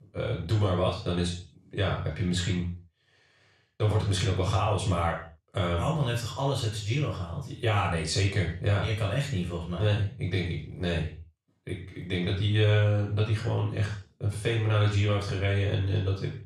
doe maar wat. dan is het. Ja, heb je misschien. dan wordt het misschien ook wel chaos. Maar uh, Bouwman heeft toch alles uit Giro gehaald? Ja, nee, zeker. Ja. Je kan echt niet, volgens mij. Ik denk, nee. Ik denk, ik, nee. Ik, ik denk dat hij uh, gewoon echt een fenomenale Giro heeft gereden en, en dat dit